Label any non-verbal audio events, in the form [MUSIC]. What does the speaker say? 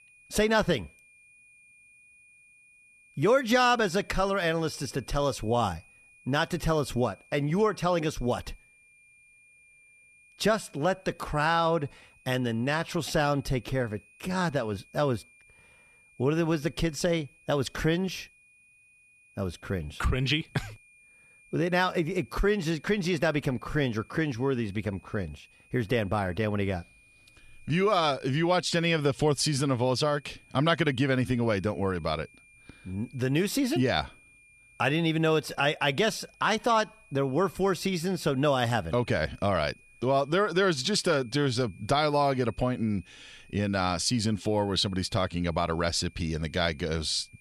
Say nothing. Your job as a color analyst is to tell us why not to tell us what, and you are telling us what. Just let the crowd and the natural sound take care of it. God, that was, that was what it was. The, the kid say that was cringe. That was cringe. Cringy. [LAUGHS] well, they now it, it cringes. Cringy has now become cringe or cringe worthy has become cringe. Here's Dan buyer. Dan, what do you got? You uh, have you watched any of the fourth season of Ozark? I'm not going to give anything away. Don't worry about it. The new season? Yeah, I didn't even know it's. I I guess I thought there were four seasons. So no, I haven't. Okay. All right. Well, there there is just a there's a dialogue at a point in in uh, season four where somebody's talking about a recipe and the guy goes